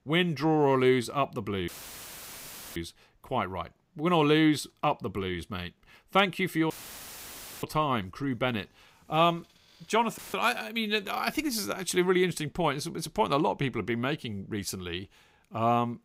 win draw or lose up the blues quite right Win or lose, up the blues, mate. Thank you for your time, Crew Bennett. Um, Jonathan, I, I mean, I think this is actually a really interesting point. It's, it's a point that a lot of people have been making recently. Um,